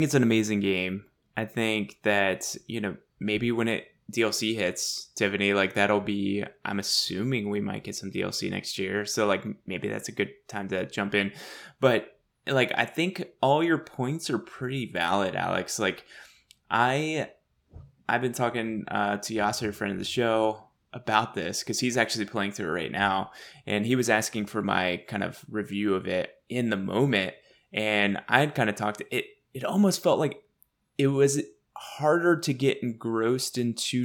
it's an amazing game. I think that, you know, maybe when it DLC hits, Tiffany, like that'll be, I'm assuming we might get some DLC next year. So like maybe that's a good time to jump in. But like I think all your points are pretty valid, Alex. Like, I I've been talking uh, to Yasser, a friend of the show about this cuz he's actually playing through it right now and he was asking for my kind of review of it in the moment and I'd kind of talked it. it it almost felt like it was harder to get engrossed into